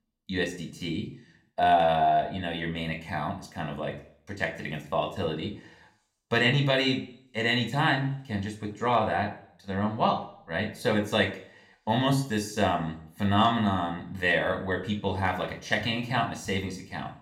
usdt uh you know your main account is kind of like protected against volatility but anybody at any time can just withdraw that to their own wallet right so it's like Almost this um, phenomenon there, where people have like a checking account and a savings account.